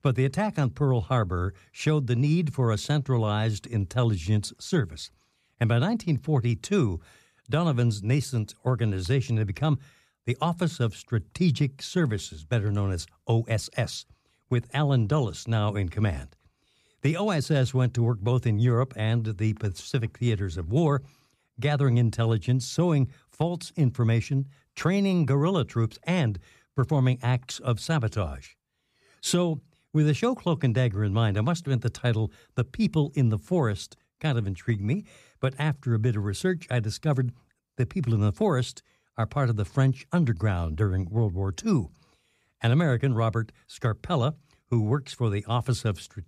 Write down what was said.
but the attack on Pearl Harbor showed the need for a centralized intelligence service. And by 1942, Donovan's nascent organization had become the Office of Strategic Services, better known as OSS, with Alan Dulles now in command. The OSS went to work both in Europe and the Pacific theaters of war, gathering intelligence, sowing false information, training guerrilla troops, and performing acts of sabotage. So, with a show cloak and dagger in mind, I must admit the title "The People in the Forest" kind of intrigued me. But after a bit of research, I discovered the people in the forest are part of the French underground during World War II. An American, Robert Scarpella. Who works for the Office of